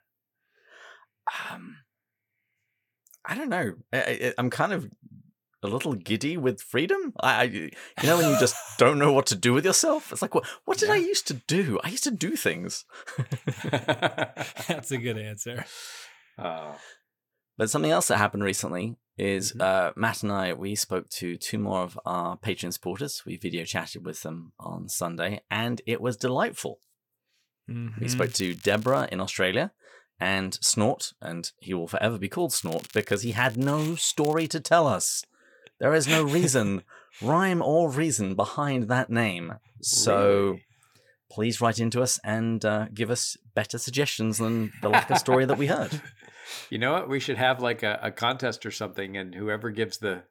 Um, I don't know. I, I, I'm kind of. A little giddy with freedom, I, I you know when you just don't know what to do with yourself. It's like what, what did yeah. I used to do? I used to do things. That's a good answer. Uh, but something else that happened recently is mm-hmm. uh, Matt and I we spoke to two more of our Patreon supporters. We video chatted with them on Sunday, and it was delightful. Mm-hmm. We spoke to Deborah in Australia and Snort, and he will forever be called Snort because he had no story to tell us there is no reason rhyme or reason behind that name so really? please write into us and uh, give us better suggestions than the lack of story that we heard you know what we should have like a, a contest or something and whoever gives